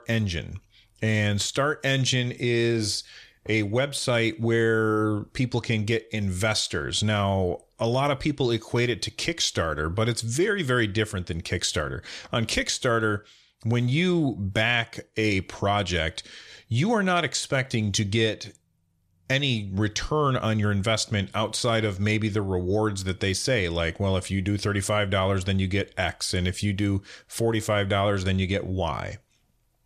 Engine. And Start Engine is a website where people can get investors. Now, a lot of people equate it to Kickstarter, but it's very, very different than Kickstarter. On Kickstarter, when you back a project, you are not expecting to get any return on your investment outside of maybe the rewards that they say, like, well, if you do $35, then you get X. And if you do $45, then you get Y.